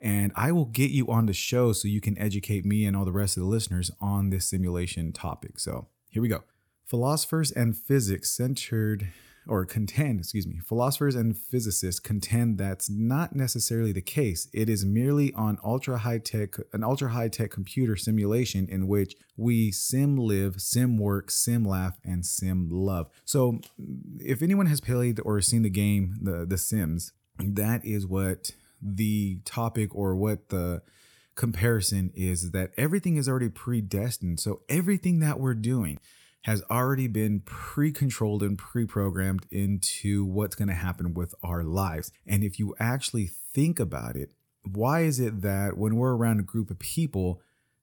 and i will get you on the show so you can educate me and all the rest of the listeners on this simulation topic so here we go philosophers and physics centered or contend excuse me philosophers and physicists contend that's not necessarily the case it is merely on ultra high tech an ultra high tech computer simulation in which we sim live sim work sim laugh and sim love so if anyone has played or seen the game the the sims that is what The topic or what the comparison is is that everything is already predestined. So, everything that we're doing has already been pre controlled and pre programmed into what's going to happen with our lives. And if you actually think about it, why is it that when we're around a group of people,